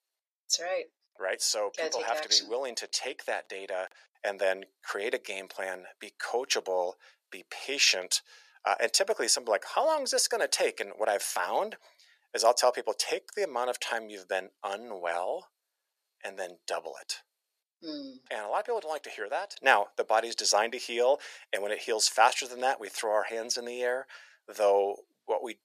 That's right. Right. So Gotta people have action. to be willing to take that data and then create a game plan, be coachable, be patient. Uh, and typically, somebody like, how long is this going to take? And what I've found is I'll tell people, take the amount of time you've been unwell and then double it. Mm. And a lot of people don't like to hear that. Now, the body's designed to heal. And when it heals faster than that, we throw our hands in the air. Though, what we